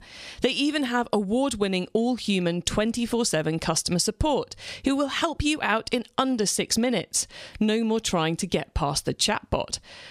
They even have award-winning all-human 24-7 customer support who will help you out in under six minutes, no more trying to get past the chatbot.